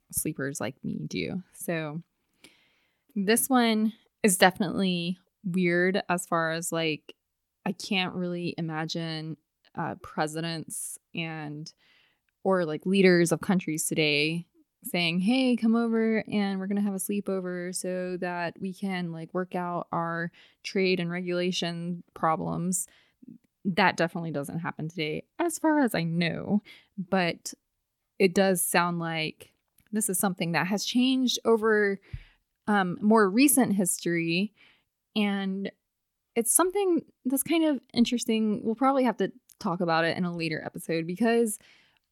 sleepers like me do. So this one is definitely weird as far as like i can't really imagine uh, presidents and or like leaders of countries today saying hey come over and we're gonna have a sleepover so that we can like work out our trade and regulation problems that definitely doesn't happen today as far as i know but it does sound like this is something that has changed over um, more recent history And it's something that's kind of interesting. We'll probably have to talk about it in a later episode because